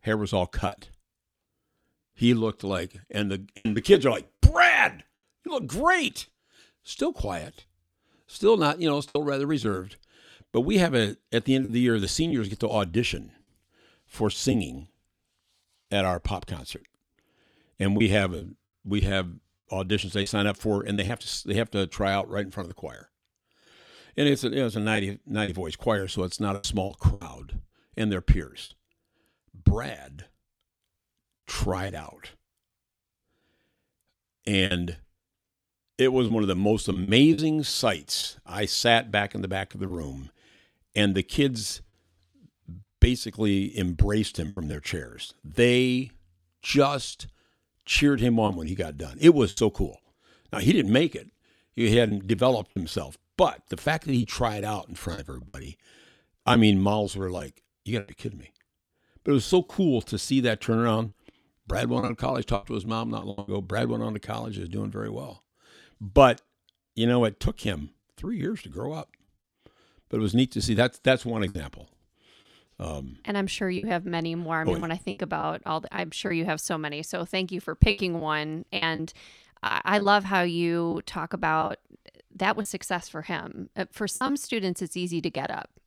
hair was all cut. He looked like, and the, and the kids are like, Brad, you look great. Still quiet still not you know still rather reserved but we have a. at the end of the year the seniors get to audition for singing at our pop concert and we have a we have auditions they sign up for and they have to they have to try out right in front of the choir and it's a, you know, it's a 90 90 voice choir so it's not a small crowd and their peers brad tried out and it was one of the most amazing sights. I sat back in the back of the room and the kids basically embraced him from their chairs. They just cheered him on when he got done. It was so cool. Now, he didn't make it, he hadn't developed himself. But the fact that he tried out in front of everybody, I mean, miles were like, you got to be kidding me. But it was so cool to see that turnaround. Brad went on to college, talked to his mom not long ago. Brad went on to college, he was doing very well. But you know, it took him three years to grow up. But it was neat to see. That's that's one example. Um, and I'm sure you have many more. I oh mean, yeah. when I think about all, the, I'm sure you have so many. So thank you for picking one. And I love how you talk about that was success for him. For some students, it's easy to get up